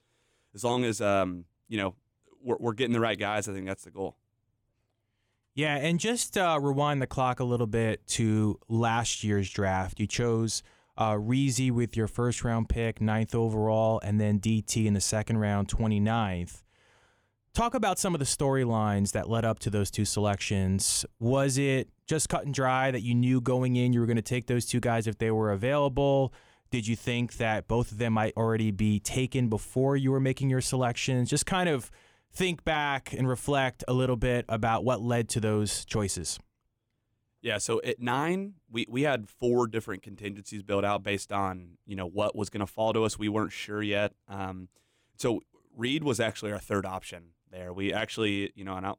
as long as um you know we're, we're getting the right guys, I think that's the goal. Yeah, and just uh, rewind the clock a little bit to last year's draft. you chose. Uh, Reezy with your first round pick, ninth overall, and then DT in the second round, 29th. Talk about some of the storylines that led up to those two selections. Was it just cut and dry that you knew going in you were going to take those two guys if they were available? Did you think that both of them might already be taken before you were making your selections? Just kind of think back and reflect a little bit about what led to those choices. Yeah so at nine, we, we had four different contingencies built out based on you know what was going to fall to us. We weren't sure yet. Um, so Reed was actually our third option there. We actually, you know, and